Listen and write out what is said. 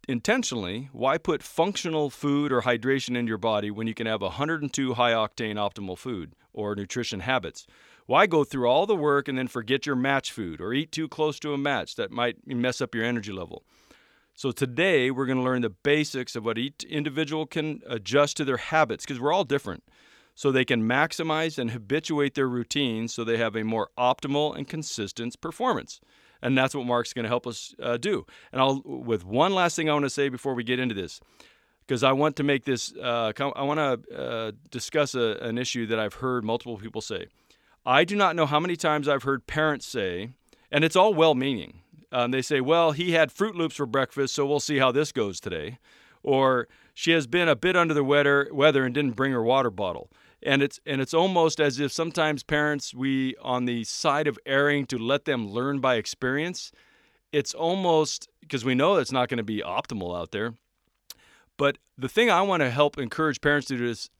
Intentionally, why put functional food or hydration in your body when you can have 102 high octane optimal food or nutrition habits? Why go through all the work and then forget your match food or eat too close to a match that might mess up your energy level? So, today we're going to learn the basics of what each individual can adjust to their habits because we're all different so they can maximize and habituate their routines so they have a more optimal and consistent performance and that's what mark's going to help us uh, do and i'll with one last thing i want to say before we get into this because i want to make this uh, i want to uh, discuss a, an issue that i've heard multiple people say i do not know how many times i've heard parents say and it's all well meaning um, they say well he had fruit loops for breakfast so we'll see how this goes today or she has been a bit under the wetter weather and didn't bring her water bottle and it's, and it's almost as if sometimes parents we on the side of erring to let them learn by experience it's almost because we know it's not going to be optimal out there but the thing i want to help encourage parents to do this